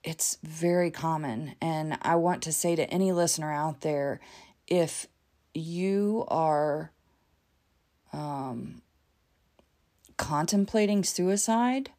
it's very common. And I want to say to any listener out there if you are um, contemplating suicide,